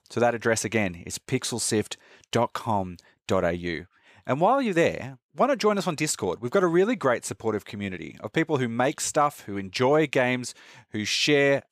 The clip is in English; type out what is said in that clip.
So that address again is pixelsift.com.au. And while you're there, why not join us on Discord? We've got a really great, supportive community of people who make stuff, who enjoy games, who share